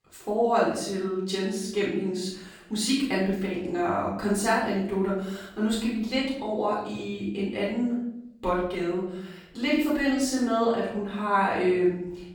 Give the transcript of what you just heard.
forhold til gens gennem hendes musikanbefalinger og koncertanekdoter, og nu skal vi lidt over i en anden boldgade. Lidt i forbindelse med, at hun har